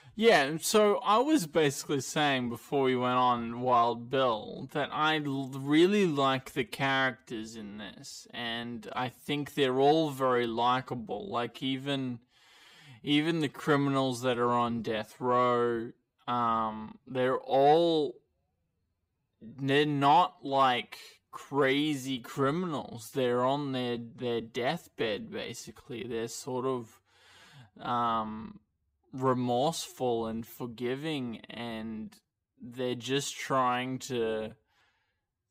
yeah, so I was basically saying before we went on Wild Bill that I really like the characters in this and I think they're all very likable like even even the criminals that are on death row, um, they're all, they're not, like, crazy criminals. They're on their, their deathbed, basically. They're sort of, um, remorseful and forgiving, and they're just trying to,